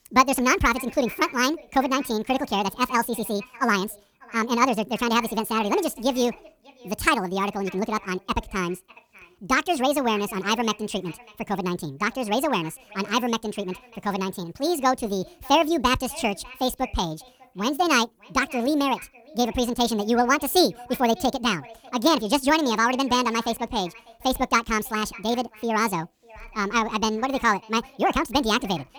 But there's some nonprofits, including Frontline COVID 19 Critical Care, that's FLCCC Alliance, um, and others. They're they're trying to have this event Saturday. Let me just give you the title of the article and you can look it up on Epic Times. Doctors raise awareness on ivermectin treatment for COVID-19. Doctors raise awareness on ivermectin treatment for COVID-19. And please go to the Fairview Baptist Church Facebook page. Wednesday night, Dr. Lee Merritt gave a presentation that you will want to see before they take it down. Again, if you're just joining me, I've already been banned on my Facebook page, facebook.com/slash David Fiorazzo. Um, I, I've been. What do they call it? My your account has been deactivated.